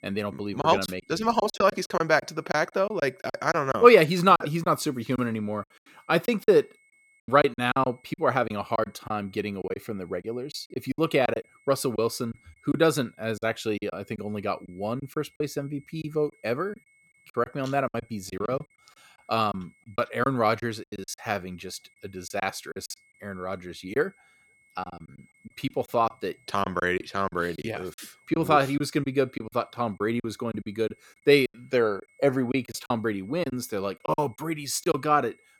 and they don't believe Mahomes, we're gonna make. it. Doesn't Mahomes it. feel like he's coming back to the pack though? Like I I don't know. Oh yeah, he's not he's not superhuman anymore. I think that. Right now, people are having a hard time getting away from the regulars. If you look at it, Russell Wilson, who doesn't has actually, I think, only got one first place MVP vote ever. Correct me on that; it might be zero. Mm-hmm. Um, but Aaron Rodgers is having just a disastrous Aaron Rodgers year. Um, people thought that Tom Brady, Tom Brady, yeah. if, people if, thought he was going to be good. People thought Tom Brady was going to be good. They, they're every week as Tom Brady wins, they're like, oh, Brady's still got it